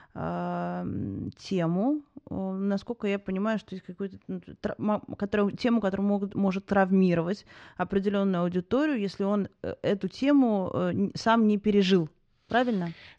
э, тему. Насколько я понимаю, что есть какую-то тему, которая может травмировать определенную аудиторию, если он эту тему сам не пережил. Правильно?